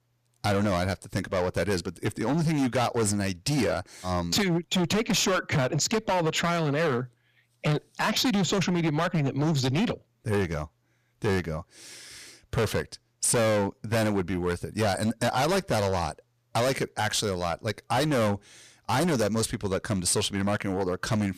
I don't know, I'd have to think about what that is, but if the only thing you got was an idea um, to to take a shortcut and skip all the trial and error and actually do social media marketing that moves the needle. There you go. There you go. Perfect. So then it would be worth it. Yeah, and, and I like that a lot. I like it actually a lot. Like I know I know that most people that come to social media marketing world are coming